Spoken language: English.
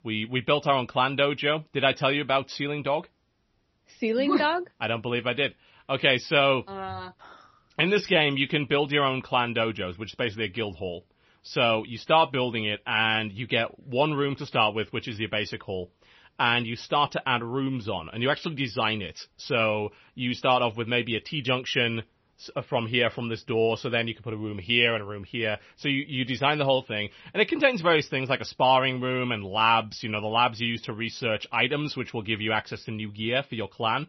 We we built our own clan dojo. Did I tell you about Ceiling Dog? Ceiling Dog? I don't believe I did. Okay, so in this game, you can build your own clan dojos, which is basically a guild hall. So you start building it, and you get one room to start with, which is your basic hall. And you start to add rooms on, and you actually design it. So you start off with maybe a T junction. From here, from this door. So then you can put a room here and a room here. So you, you design the whole thing. And it contains various things like a sparring room and labs. You know, the labs you use to research items, which will give you access to new gear for your clan.